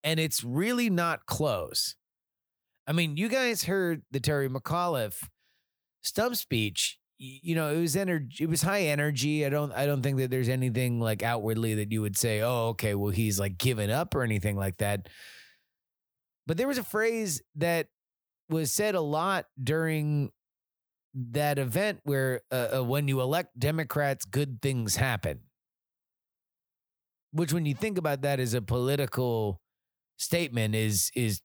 and it's really not close. I mean, you guys heard the Terry McAuliffe stump speech. You know, it was energy; it was high energy. I don't, I don't think that there's anything like outwardly that you would say, "Oh, okay, well, he's like given up" or anything like that. But there was a phrase that was said a lot during that event where uh, when you elect democrats good things happen which when you think about that as a political statement is is